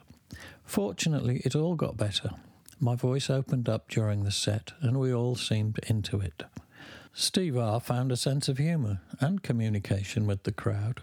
Fortunately, it all got better. My voice opened up during the set, and we all seemed into it. Steve R found a sense of humour and communication with the crowd,